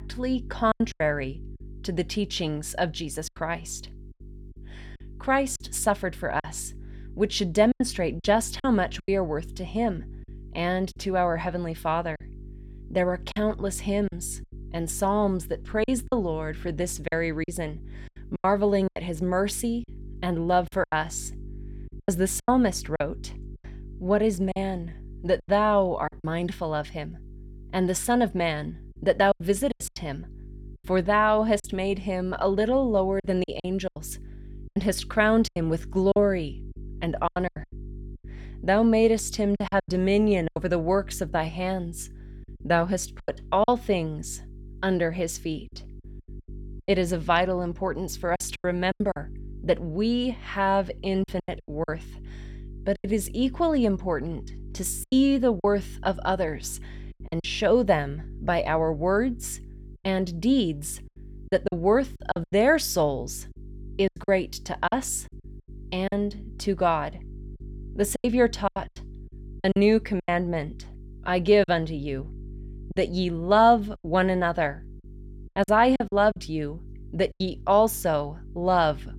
contrary. To the teachings of Jesus Christ. Christ suffered for us, which should demonstrate just how much we are worth to Him and to our Heavenly Father. There are countless hymns and psalms that praise the Lord for this very reason, marveling at His mercy and love for us. As the psalmist wrote, What is man that thou art mindful of Him, and the Son of Man that thou visitest Him? For thou hast made him a little lower than the angels, and hast crowned him with glory and honor. Thou madest him to have dominion over the works of thy hands. Thou hast put all things under his feet. It is of vital importance for us to remember that we have infinite worth, but it is equally important to see the worth of others and show them by our words. And deeds that the worth of their souls is great to us and to God. The Savior taught A new commandment I give unto you, that ye love one another, as I have loved you, that ye also love